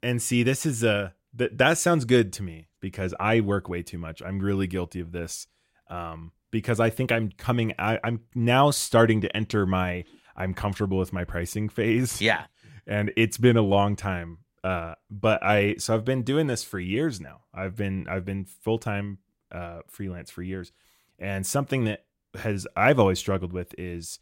and see, this is a that, that sounds good to me because I work way too much. I'm really guilty of this Um, because I think I'm coming. I, I'm now starting to enter my. I'm comfortable with my pricing phase. Yeah, and it's been a long time. Uh, but I so I've been doing this for years now. I've been I've been full time. Uh, freelance for years and something that has i've always struggled with is